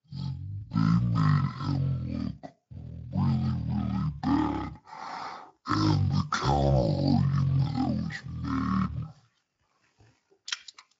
they made him look really really bad and the counter argument that was made